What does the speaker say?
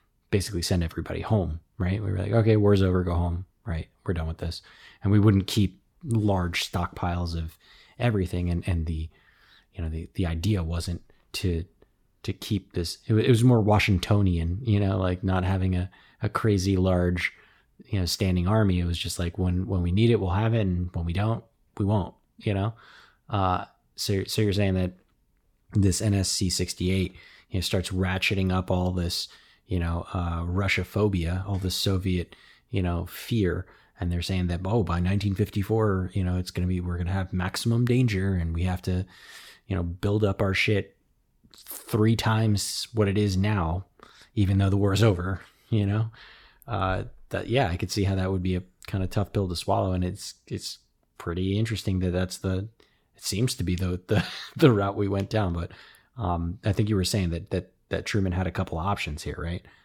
basically send everybody home, right? We were like, okay, war's over, go home. Right. We're done with this. And we wouldn't keep large stockpiles of everything. And and the you know, the the idea wasn't to to keep this it was more Washingtonian, you know, like not having a, a crazy large you know, standing army. It was just like, when, when we need it, we'll have it. And when we don't, we won't, you know? Uh, so, so you're saying that this NSC 68, you know, starts ratcheting up all this, you know, uh, Russia phobia, all the Soviet, you know, fear. And they're saying that, Oh, by 1954, you know, it's going to be, we're going to have maximum danger and we have to, you know, build up our shit three times what it is now, even though the war is over, you know, uh, that yeah i could see how that would be a kind of tough pill to swallow and it's it's pretty interesting that that's the it seems to be the the, the route we went down but um, i think you were saying that that that truman had a couple of options here right